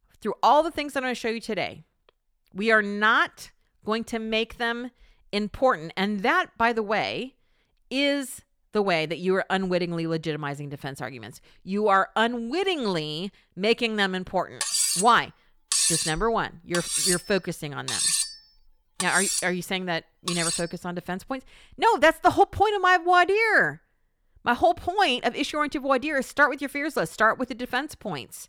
through all the things that I'm going to show you today. We are not going to make them Important, and that, by the way, is the way that you are unwittingly legitimizing defense arguments. You are unwittingly making them important. Why? This number one, you're you're focusing on them. Now, are, are you saying that we never focus on defense points? No, that's the whole point of my voir. Dire. My whole point of issue oriented voir dire is start with your fears list, start with the defense points,